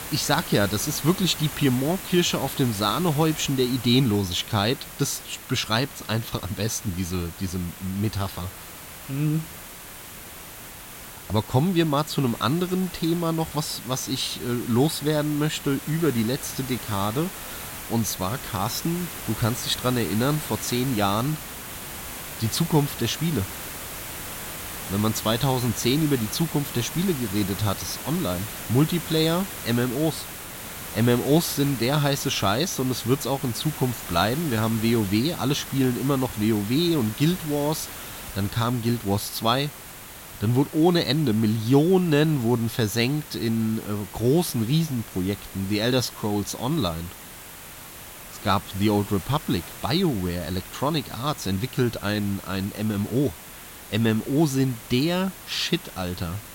ich sag ja, das ist wirklich die piemont auf dem Sahnehäubchen der Ideenlosigkeit. Das beschreibt's einfach am besten, diese, diese Metapher. Hm. Aber kommen wir mal zu einem anderen Thema noch, was, was ich äh, loswerden möchte über die letzte Dekade. Und zwar, Carsten, du kannst dich dran erinnern, vor zehn Jahren die Zukunft der Spiele. Wenn man 2010 über die Zukunft der Spiele geredet hat, ist online. Multiplayer, MMOs. MMOs sind der heiße Scheiß und es wird auch in Zukunft bleiben. Wir haben WoW, alle spielen immer noch WOW und Guild Wars. Dann kam Guild Wars 2. Dann wurde ohne Ende, Millionen wurden versenkt in äh, großen Riesenprojekten, die Elder Scrolls online. Es gab The Old Republic, Bioware, Electronic Arts entwickelt ein, ein MMO. MMO sind der Alter.